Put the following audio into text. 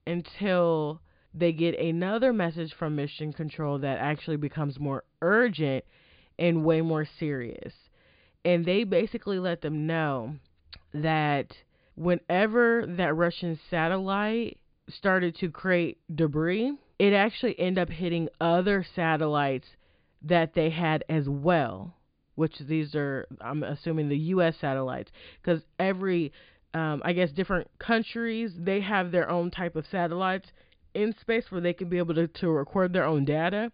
until they get another message from Mission Control that actually becomes more urgent and way more serious. And they basically let them know that whenever that Russian satellite started to create debris, it actually ended up hitting other satellites that they had as well. Which these are, I'm assuming, the US satellites, because every, um, I guess, different countries, they have their own type of satellites in space where they can be able to, to record their own data.